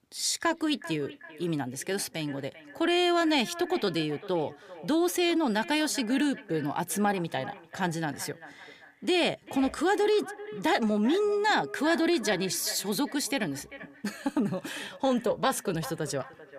四角いっていう意味なんですけどスペイン語で。これはね一言で言うと同性の仲良しグループの集まりみたいな感じなんですよ。でこのクワドリージャだもうみんなクワドリージャに所属してるんです。あの本当、バスクの人たちは